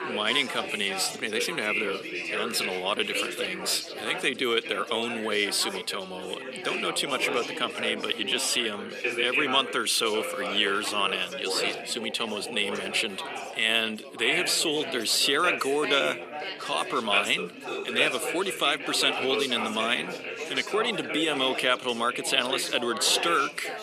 mining companies. I mean, they seem to have their hands in a lot of different things i think they do it their own way sumitomo don't know too much about the company but you just see them every month or so for years on end you'll see sumitomo's name mentioned and they have sold their sierra gorda copper mine and they have a 45% holding in the mine and according to bmo capital markets analyst edward stirk